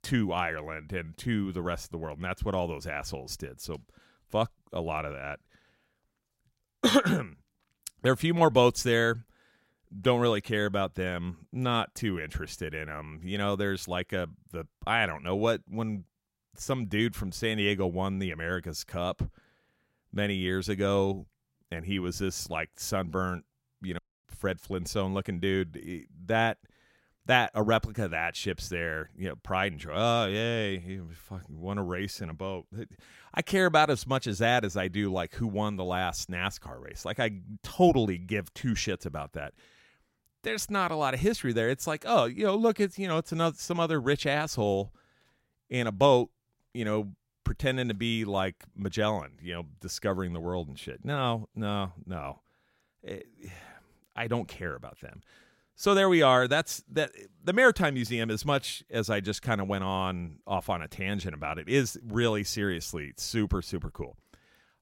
to ireland and to the rest of the world and that's what all those assholes did so fuck a lot of that there are a few more boats there don't really care about them not too interested in them you know there's like a the i don't know what when some dude from san diego won the americas cup many years ago and he was this like sunburnt you know fred flintstone looking dude that that a replica of that ship's there, you know, pride and joy. Oh, yay. You fucking won a race in a boat. I care about as much as that as I do like who won the last NASCAR race. Like I totally give two shits about that. There's not a lot of history there. It's like, oh, you know, look, it's you know, it's another some other rich asshole in a boat, you know, pretending to be like Magellan, you know, discovering the world and shit. No, no, no. It, I don't care about them. So there we are. That's that. The Maritime Museum, as much as I just kind of went on off on a tangent about it, is really seriously super super cool.